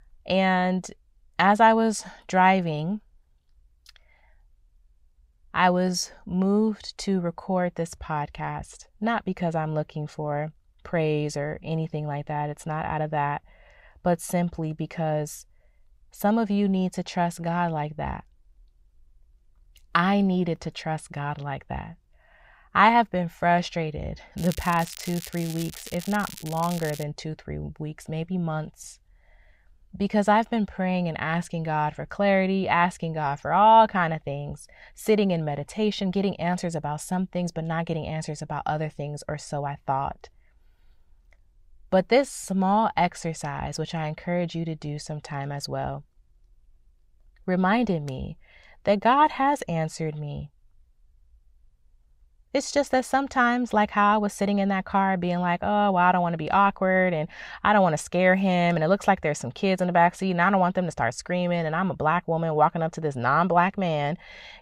And as I was driving, I was moved to record this podcast, not because I'm looking for praise or anything like that. It's not out of that, but simply because some of you need to trust God like that. I needed to trust God like that. I have been frustrated the past two, three weeks, if not longer than two, three weeks, maybe months because i've been praying and asking god for clarity asking god for all kind of things sitting in meditation getting answers about some things but not getting answers about other things or so i thought but this small exercise which i encourage you to do sometime as well reminded me that god has answered me it's just that sometimes like how I was sitting in that car being like, Oh, well, I don't wanna be awkward and I don't wanna scare him and it looks like there's some kids in the backseat and I don't want them to start screaming and I'm a black woman walking up to this non black man,